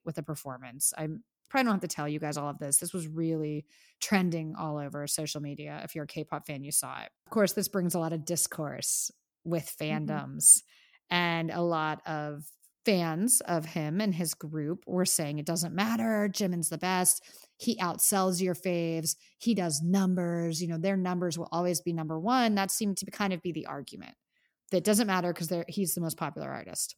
with the performance i probably don't have to tell you guys all of this this was really trending all over social media if you're a k-pop fan you saw it of course this brings a lot of discourse with fandoms mm-hmm. and a lot of fans of him and his group were saying it doesn't matter jimin's the best he outsells your faves he does numbers you know their numbers will always be number one that seemed to be kind of be the argument that it doesn't matter because he's the most popular artist